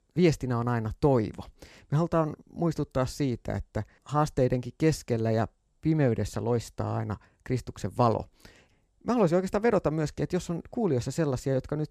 viestinä on aina toivo. Me halutaan muistuttaa siitä, että haasteidenkin keskellä ja pimeydessä loistaa aina Kristuksen valo. Mä haluaisin oikeastaan vedota myöskin, että jos on kuulijoissa sellaisia, jotka